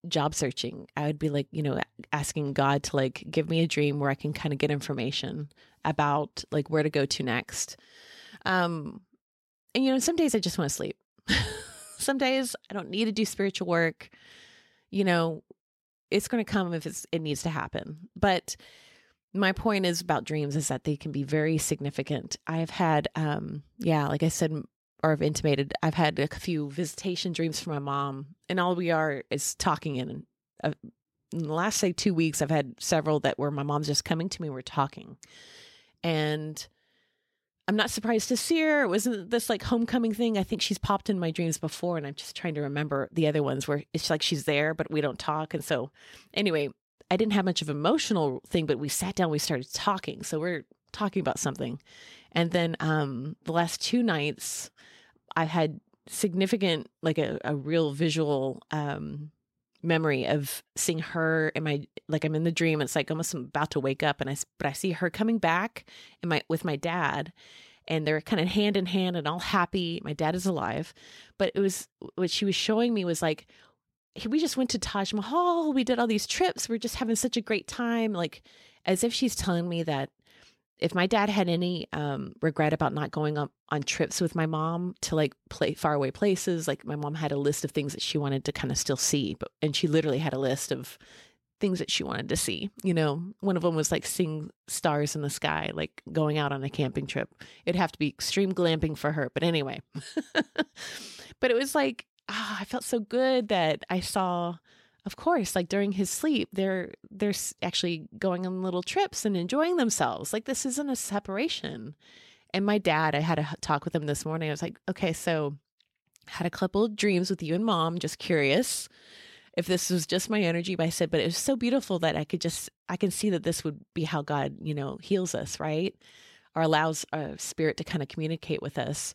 job searching i would be like you know asking god to like give me a dream where i can kind of get information about like where to go to next um and you know some days i just want to sleep some days i don't need to do spiritual work you know it's going to come if it's, it needs to happen. But my point is about dreams is that they can be very significant. I've had, um, yeah, like I said, or i have intimated, I've had a few visitation dreams for my mom and all we are is talking in, a, in the last say two weeks. I've had several that were, my mom's just coming to me. We're talking. And, I'm not surprised to see her. It wasn't this like homecoming thing. I think she's popped in my dreams before. And I'm just trying to remember the other ones where it's like she's there, but we don't talk. And so, anyway, I didn't have much of an emotional thing, but we sat down, we started talking. So, we're talking about something. And then um, the last two nights, I had significant, like a, a real visual. Um, Memory of seeing her and my like I'm in the dream. It's like almost I'm about to wake up, and I but I see her coming back in my with my dad, and they're kind of hand in hand and all happy. My dad is alive, but it was what she was showing me was like we just went to Taj Mahal. We did all these trips. We're just having such a great time, like as if she's telling me that. If my dad had any um, regret about not going on, on trips with my mom to like play faraway places, like my mom had a list of things that she wanted to kind of still see. But, and she literally had a list of things that she wanted to see. You know, one of them was like seeing stars in the sky, like going out on a camping trip. It'd have to be extreme glamping for her. But anyway, but it was like, oh, I felt so good that I saw of course like during his sleep they're they're actually going on little trips and enjoying themselves like this isn't a separation and my dad i had a talk with him this morning i was like okay so I had a couple of dreams with you and mom just curious if this was just my energy but i said but it was so beautiful that i could just i can see that this would be how god you know heals us right or allows a spirit to kind of communicate with us